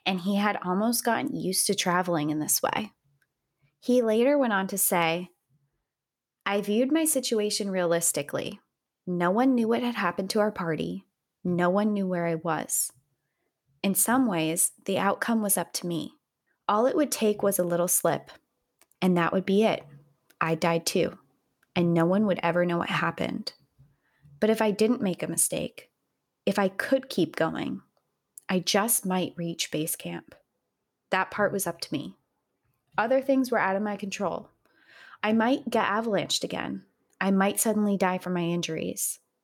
and he had almost gotten used to traveling in this way. He later went on to say, I viewed my situation realistically. No one knew what had happened to our party, no one knew where I was. In some ways, the outcome was up to me. All it would take was a little slip, and that would be it. I died too. And no one would ever know what happened. But if I didn't make a mistake, if I could keep going, I just might reach base camp. That part was up to me. Other things were out of my control. I might get avalanched again. I might suddenly die from my injuries.